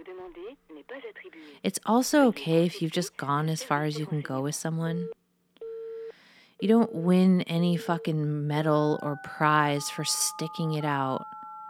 It's also okay if you've just gone as far as you can go with someone. You don't win any fucking medal or prize for sticking it out